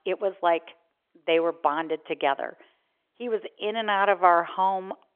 it was like they were bonded together. He was in and out of our home